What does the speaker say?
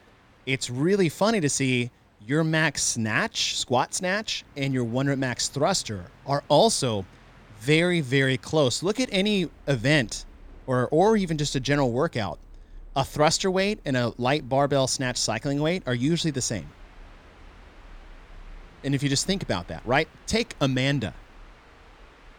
it's really funny to see your max snatch squat snatch and your one max thruster are also very very close look at any event or, or even just a general workout a thruster weight and a light barbell snatch cycling weight are usually the same and if you just think about that right take amanda